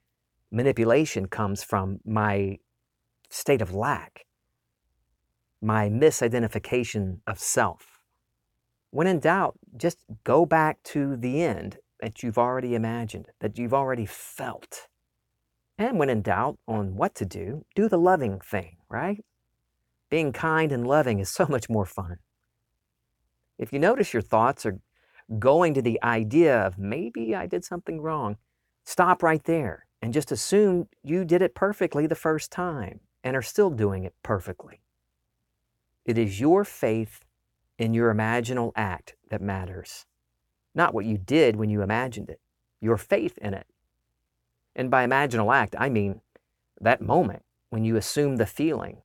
manipulation comes from my state of lack, my misidentification of self. When in doubt, just go back to the end. That you've already imagined, that you've already felt. And when in doubt on what to do, do the loving thing, right? Being kind and loving is so much more fun. If you notice your thoughts are going to the idea of maybe I did something wrong, stop right there and just assume you did it perfectly the first time and are still doing it perfectly. It is your faith in your imaginal act that matters. Not what you did when you imagined it, your faith in it. And by imaginal act, I mean that moment when you assume the feeling